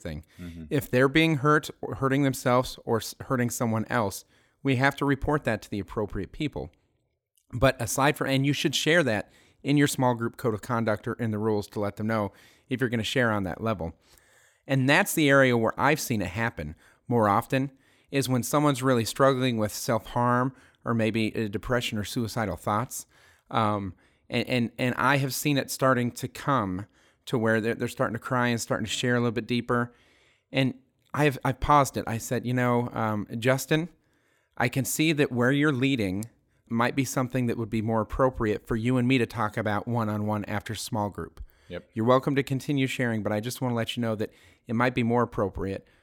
Mm-hmm. If they're being hurt or hurting themselves or hurting someone else, we have to report that to the appropriate people. But aside from, and you should share that in your small group code of conduct or in the rules to let them know if you're going to share on that level. And that's the area where I've seen it happen more often is when someone's really struggling with self harm. Or maybe a depression or suicidal thoughts um and, and and i have seen it starting to come to where they're, they're starting to cry and starting to share a little bit deeper and i've i paused it i said you know um, justin i can see that where you're leading might be something that would be more appropriate for you and me to talk about one-on-one after small group yep. you're welcome to continue sharing but i just want to let you know that it might be more appropriate